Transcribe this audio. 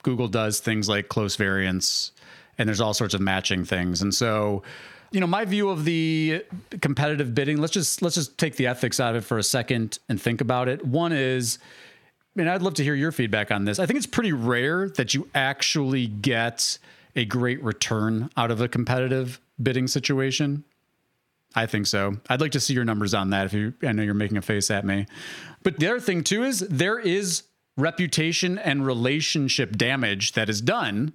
Google does things like close variants and there's all sorts of matching things and so you know my view of the competitive bidding let's just let's just take the ethics out of it for a second and think about it one is and I'd love to hear your feedback on this i think it's pretty rare that you actually get a great return out of a competitive Bidding situation? I think so. I'd like to see your numbers on that if you, I know you're making a face at me. But the other thing too is there is reputation and relationship damage that is done